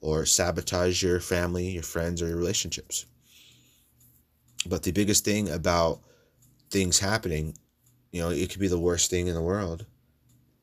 Or sabotage your family, your friends, or your relationships. But the biggest thing about things happening, you know, it could be the worst thing in the world.